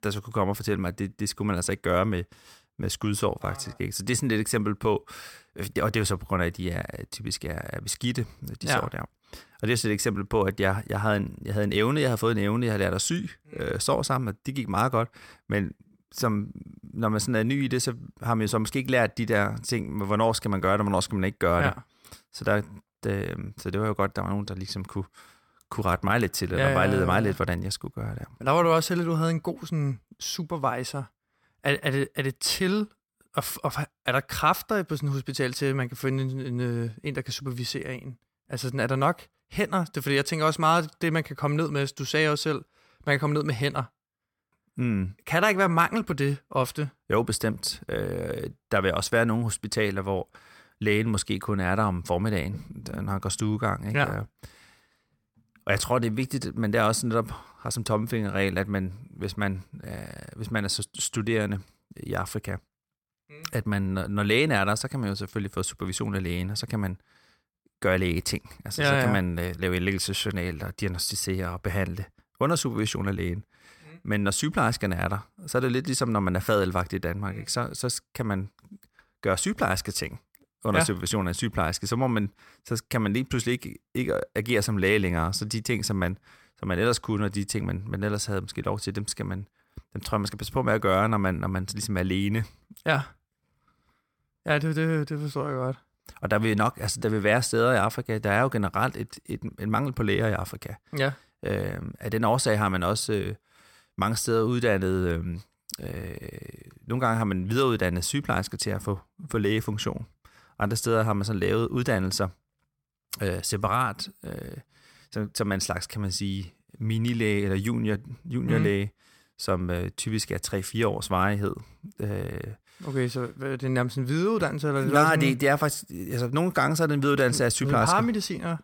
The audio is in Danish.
der så kunne komme og fortælle mig, at det, det skulle man altså ikke gøre med, med skudsår faktisk. Ja. Ikke? Så det er sådan et eksempel på, og det er jo så på grund af, at de er typisk at er beskidte, de sår der. Ja. Og det er sådan et eksempel på, at jeg, jeg, havde en, jeg havde en evne, jeg havde fået en evne, jeg havde lært at sy øh, sår sammen, og det gik meget godt. Men som når man sådan er ny i det så har man jo så måske ikke lært de der ting, hvornår skal man gøre det og hvornår skal man ikke gøre det. Ja. Så der det, så det var jo godt der var nogen der ligesom kunne kunne rette mig lidt til eller ja, ja, vejlede ja, ja. mig lidt hvordan jeg skulle gøre det. Der var du også selv, at du havde en god sådan supervisor? Er er det, er det til og er der kræfter på sådan et hospital til at man kan finde en en, en der kan supervisere en? Altså sådan, er der nok hænder? Det er fordi jeg tænker også meget det man kan komme ned med. Du sagde også selv man kan komme ned med hænder. Mm. Kan der ikke være mangel på det ofte? Jo, bestemt. Øh, der vil også være nogle hospitaler, hvor lægen måske kun er der om formiddagen, når han går stuegang. Ikke? Ja. Og jeg tror, det er vigtigt, men det er også netop har som tommelfingerregel, at man, hvis, man, øh, hvis man er så studerende i Afrika, mm. at man når lægen er der, så kan man jo selvfølgelig få supervision af lægen, og så kan man gøre læge ting. Altså, ja, så kan ja. man øh, lave en og diagnostisere og behandle under supervision af lægen men når sygeplejerskerne er der, så er det lidt ligesom, når man er fadelvagt i Danmark, ikke? Så, så, kan man gøre sygeplejerske ting under ja. supervision af af sygeplejerske, så, man, så, kan man lige pludselig ikke, ikke agere som læge længere. Så de ting, som man, som man ellers kunne, og de ting, man, man ellers havde måske lov til, dem, skal man, dem tror jeg, man skal passe på med at gøre, når man, når man ligesom er alene. Ja, ja det, det, det, forstår jeg godt. Og der vil nok altså, der vil være steder i Afrika, der er jo generelt et, et, et, et mangel på læger i Afrika. Ja. Øh, af den årsag har man også øh, mange steder uddannet. Øh, øh, nogle gange har man videreuddannet sygeplejersker til at få, lægefunktion. Andre steder har man så lavet uddannelser øh, separat, øh, som, som, er en slags, kan man sige, minilæge eller junior, juniorlæge, mm. som øh, typisk er 3-4 års varighed. Øh, okay, så hvad, det er det nærmest en videreuddannelse? Eller? Nej, det, sådan... det, det, er faktisk... Altså, nogle gange så er det en videreuddannelse N- af sygeplejersker. Vi har mediciner?